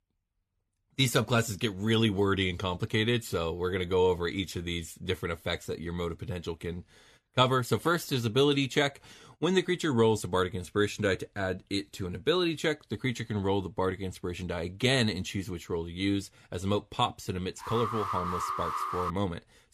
these subclasses get really wordy and complicated. So, we're going to go over each of these different effects that your mode of potential can cover. So, first is ability check. When the creature rolls the bardic inspiration die to add it to an ability check, the creature can roll the bardic inspiration die again and choose which roll to use. As the mote pops and emits colorful, harmless sparks for a moment,